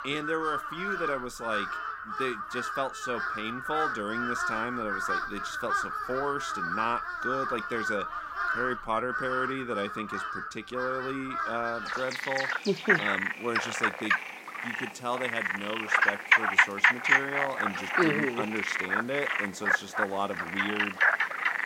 and there were a few that I was like, they just felt so painful during this time that I was like, they just felt so forced and not good. Like there's a, Harry Potter parody that I think is particularly uh, dreadful, um, where it's just like they, you could tell they had no respect for the source material and just mm-hmm. didn't understand it. And so it's just a lot of weird